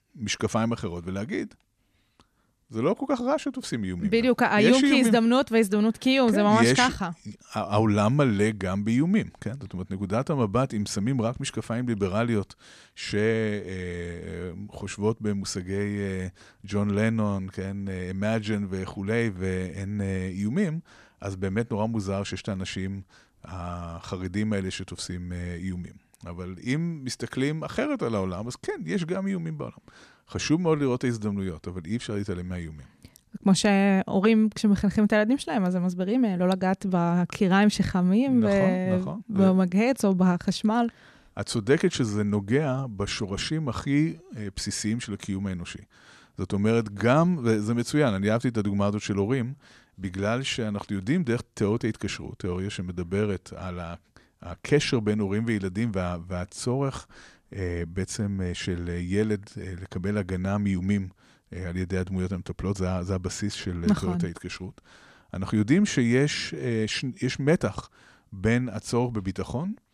משקפיים אחרות ולהגיד, זה לא כל כך רע שתופסים איומים. בדיוק, האיום כהזדמנות והזדמנות קיום, כן, זה ממש יש... ככה. העולם מלא גם באיומים, כן? זאת אומרת, נקודת המבט, אם שמים רק משקפיים ליברליות שחושבות במושגי ג'ון לנון, כן, אמאג'ן וכולי, ואין איומים, אז באמת נורא מוזר שיש את האנשים החרדים האלה שתופסים איומים. אבל אם מסתכלים אחרת על העולם, אז כן, יש גם איומים בעולם. חשוב מאוד לראות את ההזדמנויות, אבל אי אפשר להתעלם מהאיומים. כמו שהורים, כשמחנכים את הילדים שלהם, אז הם מסבירים לא לגעת בקיריים שחמים, נכון, ו- נכון. במגהץ או בחשמל. את צודקת שזה נוגע בשורשים הכי בסיסיים של הקיום האנושי. זאת אומרת, גם, וזה מצוין, אני אהבתי את הדוגמה הזאת של הורים, בגלל שאנחנו יודעים דרך תיאוריות ההתקשרות, תיאוריה שמדברת על הקשר בין הורים וילדים והצורך, בעצם של ילד לקבל הגנה מאיומים על ידי הדמויות המטופלות, זה, זה הבסיס של נכון. חיות ההתקשרות. אנחנו יודעים שיש יש מתח בין הצורך בביטחון